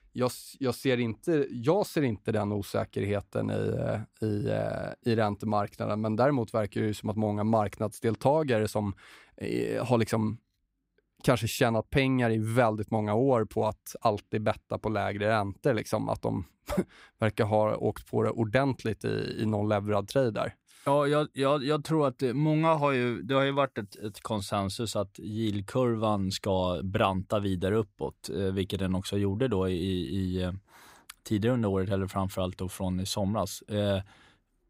jag, jag, ser inte, jag ser inte den osäkerheten i, i, i räntemarknaden, men däremot verkar det ju som att många marknadsdeltagare som eh, har liksom kanske tjänat pengar i väldigt många år på att alltid betta på lägre räntor. Liksom. Att de verkar ha åkt på det ordentligt i, i någon leverantrade. Ja, jag, jag, jag tror att många har ju... Det har ju varit ett, ett konsensus att gilkurvan ska branta vidare uppåt, vilket den också gjorde då i, i tidigare under året, eller framförallt och från i somras. Eh,